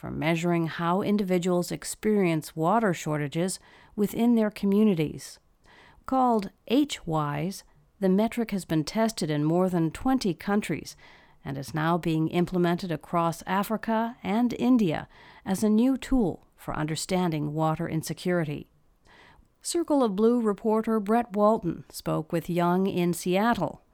measuring how individuals experience water shortages within their communities called HYs the metric has been tested in more than 20 countries and is now being implemented across Africa and India as a new tool for understanding water insecurity Circle of Blue reporter Brett Walton spoke with young in Seattle